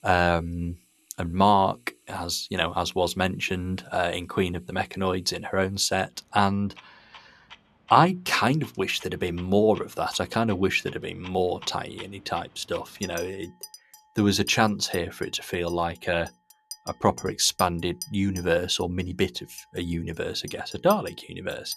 and mark as, you know, as was mentioned, uh, in queen of the mechanoids in her own set. and i kind of wish there'd been more of that. i kind of wish there'd been more tiny, any type stuff. you know, it, there was a chance here for it to feel like a, a proper expanded universe or mini bit of a universe, i guess, a dalek universe.